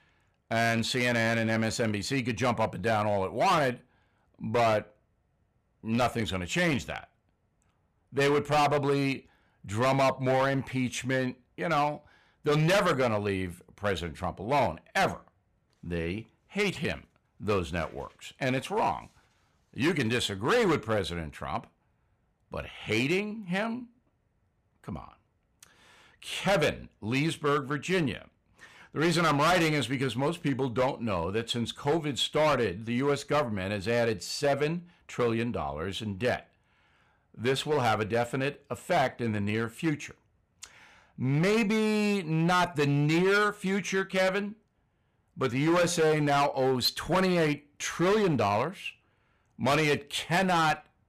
And CNN and MSNBC could jump up and down all it wanted, but nothing's going to change that. They would probably drum up more impeachment. You know, they're never going to leave President Trump alone, ever. They hate him, those networks. And it's wrong. You can disagree with President Trump, but hating him? Come on. Kevin, Leesburg, Virginia. The reason I'm writing is because most people don't know that since COVID started, the US government has added $7 trillion in debt. This will have a definite effect in the near future. Maybe not the near future, Kevin, but the USA now owes $28 trillion, money it cannot